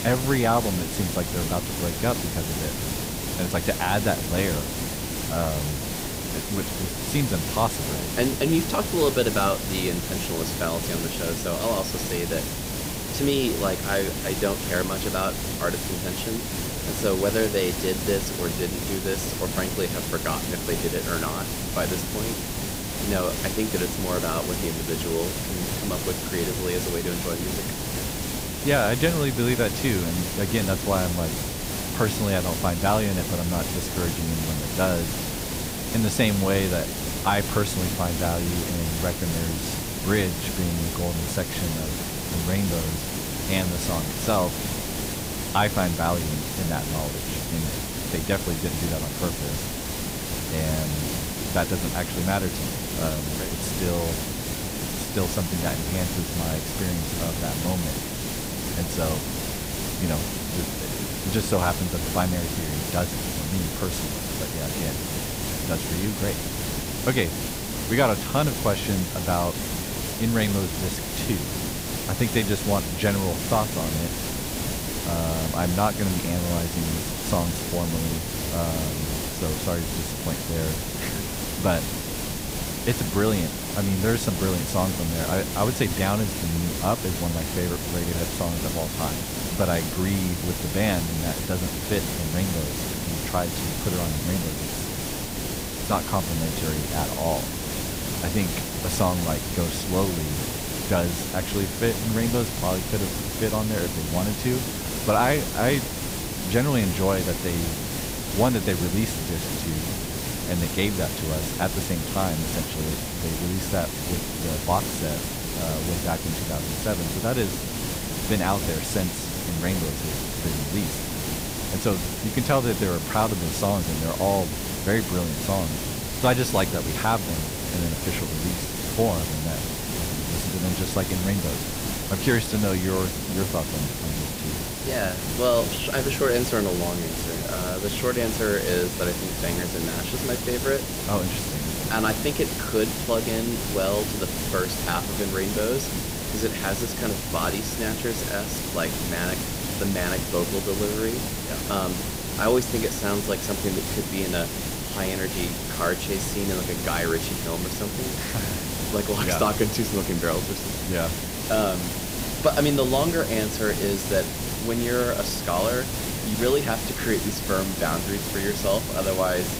every album it seems like they're about to break up because of it and it's like to add that layer um which is seems impossible. Right. And and you've talked a little bit about the intentionalist fallacy on the show. So I'll also say that to me, like I, I don't care much about artist intention. And so whether they did this or didn't do this, or frankly have forgotten if they did it or not by this point. You know, I think that it's more about what the individual can come up with creatively as a way to enjoy music. Yeah. Yeah, I generally believe that too. And again, that's why I'm like personally I don't find value in it, but I'm not discouraging anyone that does in the same way that i personally find value in reckoner's bridge being the golden section of in rainbows and the song itself i find value in, in that knowledge and they definitely didn't do that on purpose and that doesn't actually matter to me um right. it's still it's still something that enhances my experience of that moment and so you know the, it just so happens that the binary theory doesn't for me personally but yeah again if it does for you, great. Okay, we got a ton of questions about In Rainbows Disc 2. I think they just want general thoughts on it. Um, I'm not going to be analyzing the s- songs formally, um, so sorry to disappoint there. but it's brilliant. I mean, there's some brilliant songs on there. I-, I would say Down Is The New Up is one of my favorite Radiohead songs of all time. But I agree with the band in that it doesn't fit in Rainbows. If you try to put it on in Rainbows, it's... It's not complimentary at all. I think a song like "Go Slowly" does actually fit in Rainbows. Probably could have fit on there if they wanted to, but I I generally enjoy that they one that they released disc two, and they gave that to us at the same time. Essentially, they released that with the box set uh, way back in two thousand seven. So that has been out there since. In Rainbows has been released, and so you can tell that they were proud of those songs, and they're all very brilliant songs so i just like that we have them in an official release form and that we can listen to them just like in rainbows i'm curious to know your your thoughts on this on too yeah well sh- i have a short answer and a long answer uh, the short answer is that i think bangers and mash is my favorite oh interesting okay and i think it could plug in well to the first half of in rainbows because it has this kind of body snatchers-esque like manic the manic vocal delivery yeah Um. I always think it sounds like something that could be in a high energy car chase scene in like a Guy Ritchie film or something. like Lockstock yeah. and two smoking barrels or something. Yeah. Um, but I mean the longer answer is that when you're a scholar, you really have to create these firm boundaries for yourself otherwise